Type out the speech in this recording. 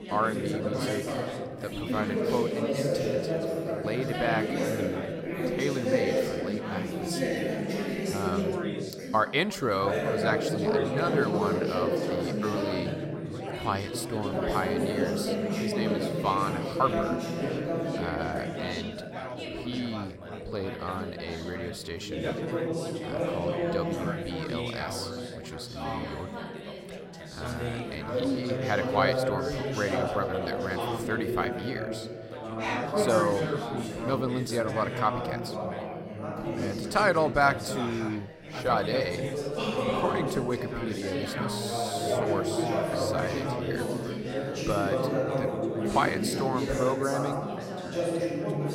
R and B music that provided quote an intimate, laid back mood. Tailor made for late night listening. Um, our intro was actually another one of the early Quiet Storm pioneers. His name is Von Harper, uh, and he played on a radio station uh, called WBLS, which was in New York. Uh, and he had a Quiet Storm radio program that ran for 35 years. So. Melvin Lindsay had a lot of copycats. And to tie it all back to Sade, according to Wikipedia, there's no source cited here, but the Quiet Storm programming